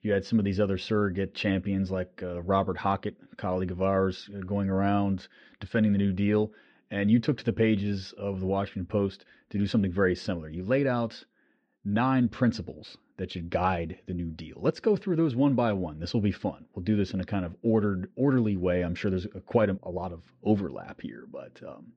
You had some of these other surrogate champions, like uh, Robert Hockett, colleague of ours, going around defending the New Deal. And you took to the pages of the Washington Post to do something very similar. You laid out. Nine principles that should guide the New Deal. Let's go through those one by one. This will be fun. We'll do this in a kind of ordered, orderly way. I'm sure there's a quite a lot of overlap here, but um,